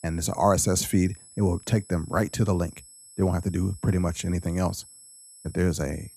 and there's an rss feed it will take them right to the link they won't have to do pretty much anything else if there's a